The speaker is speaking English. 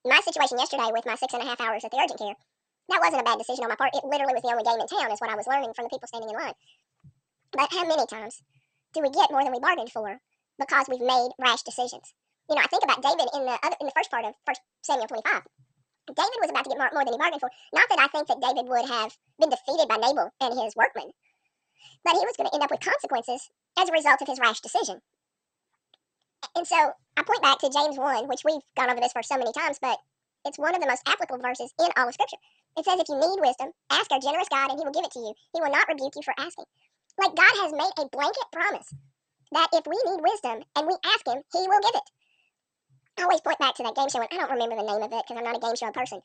my situation yesterday with my six and a half hours at the urgent care, that wasn't a bad decision on my part. It literally was the only game in town, is what I was learning from the people standing in line. But how many times do we get more than we bargained for? because we've made rash decisions you know i think about david in the other in the first part of 1 samuel 25 david was about to get more, more than he bargained for not that i think that david would have been defeated by nabal and his workmen but he was going to end up with consequences as a result of his rash decision and so I point back to James 1, which we've gone over this verse so many times, but it's one of the most applicable verses in all of Scripture. It says, If you need wisdom, ask our generous God, and He will give it to you. He will not rebuke you for asking. Like God has made a blanket promise that if we need wisdom and we ask Him, He will give it. I always point back to that game show and i don't remember the name of it because i'm not a game show person